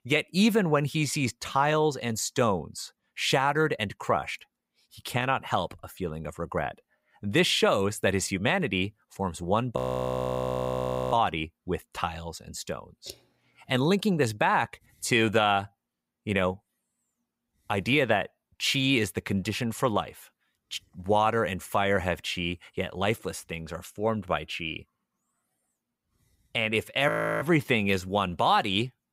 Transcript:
Yet even when he sees tiles and stones shattered and crushed, he cannot help a feeling of regret. This shows that his humanity forms one body with tiles and stones. And linking this back to the, you know, idea that qi is the condition for life. Water and fire have qi, yet lifeless things are formed by qi and if everything is one body